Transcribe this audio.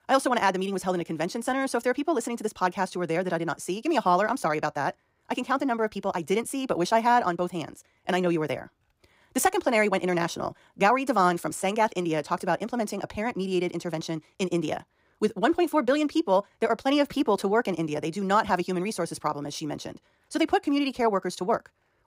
i also want to add the meeting was held in a convention center so if there are people listening to this podcast who are there that i did not see give me a holler i'm sorry about that i can count the number of people i didn't see but wish i had on both hands and i know you were there the second plenary went international Gauri Devon from Sangath India talked about implementing a parent mediated intervention in India. With 1.4 billion people, there are plenty of people to work in India. They do not have a human resources problem, as she mentioned. So they put community care workers to work.